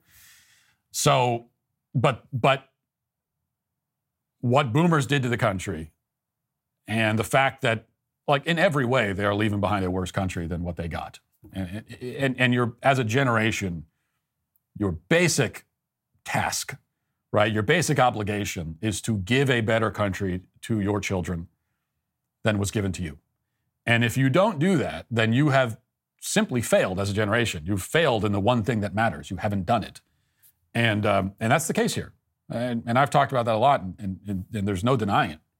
So, but but what boomers did to the country. And the fact that, like in every way, they are leaving behind a worse country than what they got. And, and, and you're, as a generation, your basic task, right? Your basic obligation is to give a better country to your children than was given to you. And if you don't do that, then you have simply failed as a generation. You've failed in the one thing that matters. You haven't done it. And, um, and that's the case here. And, and I've talked about that a lot, and, and, and there's no denying it.